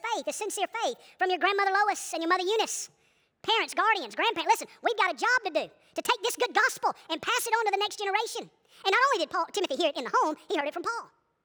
faith, this sincere faith from your grandmother Lois and your mother Eunice." Parents, guardians, grandparents. Listen, we've got a job to do, to take this good gospel and pass it on to the next generation. And not only did Paul Timothy hear it in the home, he heard it from Paul.